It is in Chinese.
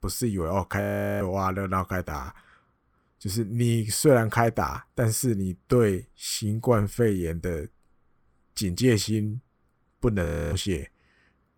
不是以为哦开就哇热闹开打，就是你虽然开打，但是你对新冠肺炎的警戒心不能松懈